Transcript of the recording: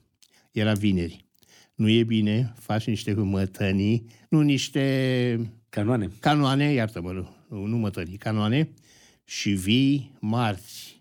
Era vineri. Nu e bine, faci niște mătănii, Nu, niște. Canoane. Canoane, iartă, mă Nu, nu mătănii. Canoane. Și vii marți.